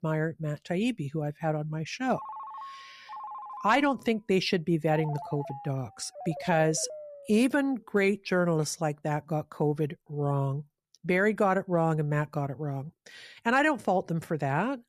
Matt Taibbi who I've had on my show. I don't think they should be vetting the covid docs because even great journalists like that got covid wrong. Barry got it wrong and Matt got it wrong. And I don't fault them for that.